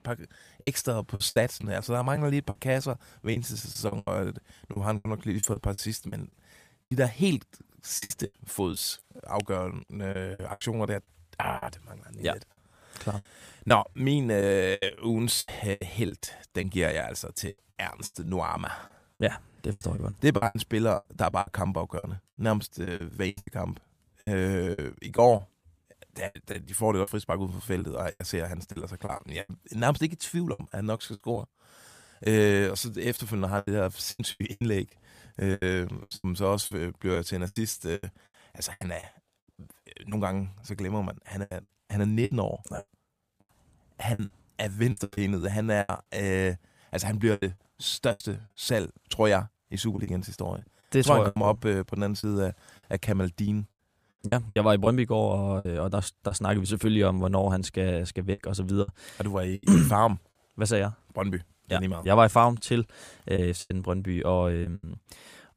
par ekstra på statsen her. Så der mangler lige et par kasser ved eneste sæson. Og nu har han godt nok lige fået et par sidste, men de der helt sidste fods afgørende øh, aktioner, det mangler han lige ja, lidt. Ja, klart. Nå, min øh, ugens øh, held, den giver jeg altså til Ernst Noama. Ja, det forstår jeg godt. Det er bare en spiller, der er bare kampafgørende. Nærmest øh, hver eneste kamp. Øh, I går, da, da de det frisbakken uden for feltet, og jeg ser, at han stiller sig klar. Men jeg er nærmest ikke i tvivl om, at han nok skal score. Øh, og så efterfølgende han det her sindssyge indlæg, øh, som så også bliver til en assist. Øh, altså, han er... Nogle gange så glemmer man, han er han er 19 år. Ja. Han er venstrepenede. Han er øh, altså han bliver det største sal, tror jeg i Superligens historie. Det så Tror jeg, han kommer jeg. op øh, på den anden side af, af Kamaldin? Ja, jeg var i Brøndby går og, og der, der snakkede vi selvfølgelig om hvornår han skal skal væk og så videre. Og du var i Farm? Hvad sagde jeg? Brøndby. Ja. Jeg var i Farm til siden øh, Brøndby og øh,